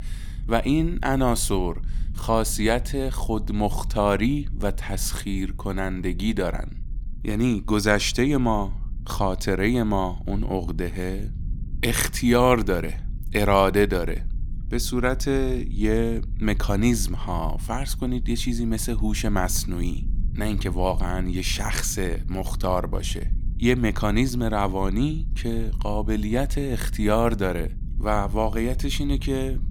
و این عناصر خاصیت خودمختاری و تسخیر کنندگی دارن یعنی گذشته ما، خاطره ما، اون عقده اختیار داره، اراده داره به صورت یه مکانیزم ها فرض کنید یه چیزی مثل هوش مصنوعی نه اینکه واقعا یه شخص مختار باشه یه مکانیزم روانی که قابلیت اختیار داره و واقعیتش اینه